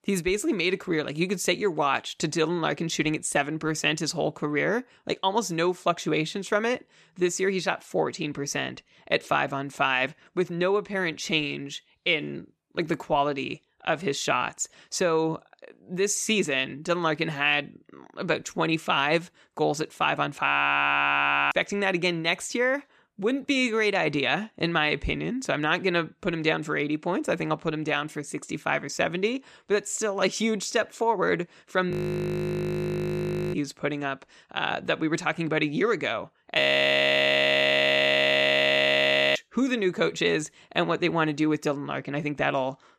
he's basically made a career like you could set your watch to Dylan Larkin shooting at 7% his whole career like almost no fluctuations from it this year he shot 14% at 5 on 5 with no apparent change in like the quality of his shots so this season Dylan Larkin had about 25 goals at 5 on 5 Expecting that again next year wouldn't be a great idea, in my opinion. So, I'm not going to put him down for 80 points. I think I'll put him down for 65 or 70, but that's still a huge step forward from he was putting up uh, that we were talking about a year ago at who the new coach is, and what they want to do with Dylan Lark. And I think that'll